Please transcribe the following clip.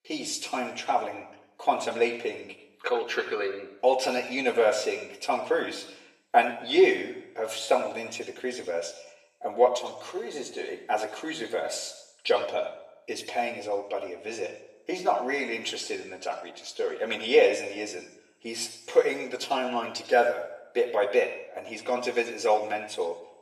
He's time traveling, quantum leaping. Cold trickling, alternate universing Tom Cruise. And you have stumbled into the Cruiserverse. And what Tom Cruise is doing as a Cruiserverse jumper is paying his old buddy a visit. He's not really interested in the Jack Reacher story. I mean, he is and he isn't. He's putting the timeline together bit by bit. And he's gone to visit his old mentor,